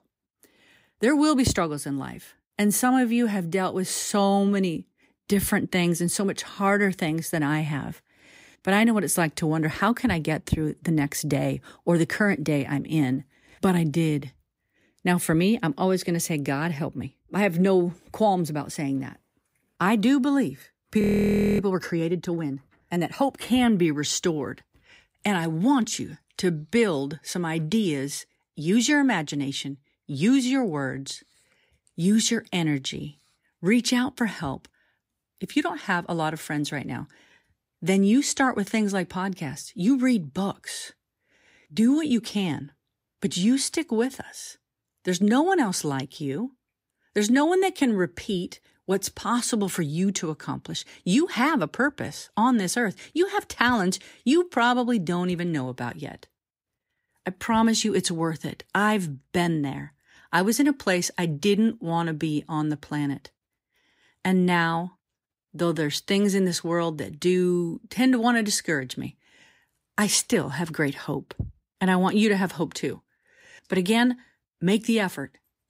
There will be struggles in life. And some of you have dealt with so many different things and so much harder things than I have. But I know what it's like to wonder how can I get through the next day or the current day I'm in? But I did. Now, for me, I'm always going to say, God, help me. I have no qualms about saying that. I do believe people were created to win and that hope can be restored. And I want you to build some ideas. Use your imagination. Use your words. Use your energy. Reach out for help. If you don't have a lot of friends right now, then you start with things like podcasts. You read books. Do what you can, but you stick with us. There's no one else like you. There's no one that can repeat. What's possible for you to accomplish? You have a purpose on this earth. You have talents you probably don't even know about yet. I promise you it's worth it. I've been there. I was in a place I didn't want to be on the planet. And now, though there's things in this world that do tend to want to discourage me, I still have great hope. And I want you to have hope too. But again, make the effort.